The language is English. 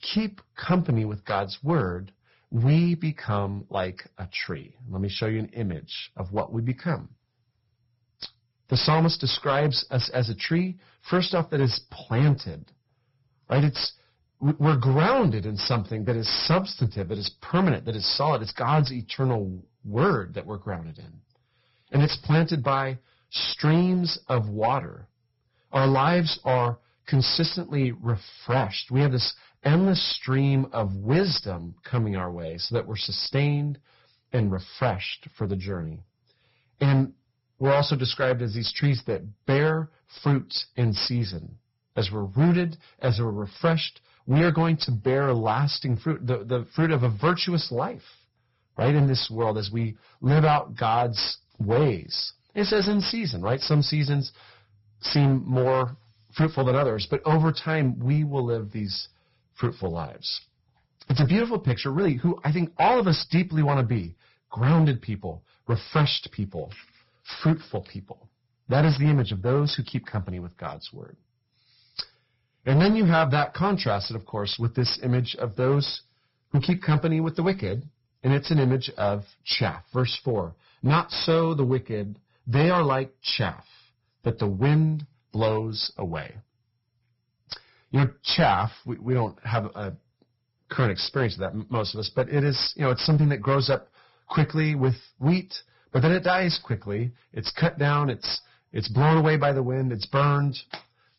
keep company with God's word we become like a tree. Let me show you an image of what we become. The psalmist describes us as a tree first off that is planted. Right? It's we're grounded in something that is substantive, that is permanent, that is solid. It's God's eternal word that we're grounded in. And it's planted by streams of water. Our lives are Consistently refreshed. We have this endless stream of wisdom coming our way so that we're sustained and refreshed for the journey. And we're also described as these trees that bear fruit in season. As we're rooted, as we're refreshed, we are going to bear a lasting fruit, the, the fruit of a virtuous life, right? In this world, as we live out God's ways. It says in season, right? Some seasons seem more fruitful than others but over time we will live these fruitful lives it's a beautiful picture really who i think all of us deeply want to be grounded people refreshed people fruitful people that is the image of those who keep company with god's word and then you have that contrasted of course with this image of those who keep company with the wicked and it's an image of chaff verse four not so the wicked they are like chaff that the wind. Blows away. You know, chaff, we, we don't have a current experience of that, most of us, but it is, you know, it's something that grows up quickly with wheat, but then it dies quickly. It's cut down, it's, it's blown away by the wind, it's burned